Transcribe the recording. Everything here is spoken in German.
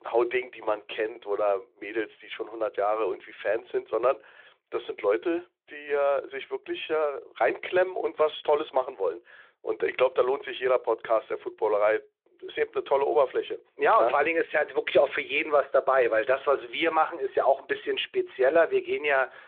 Hauding, die man kennt oder Mädels, die schon 100 Jahre irgendwie Fans sind, sondern das sind Leute, die äh, sich wirklich äh, reinklemmen und was Tolles machen wollen. Und ich glaube, da lohnt sich jeder Podcast der Footballerei. Ist eben eine tolle Oberfläche. Ja, ja. und vor allen Dingen ist ja halt wirklich auch für jeden was dabei, weil das, was wir machen, ist ja auch ein bisschen spezieller. Wir gehen ja